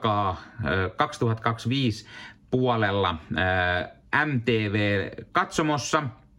äh, 2025 puolella äh, MTV-katsomossa.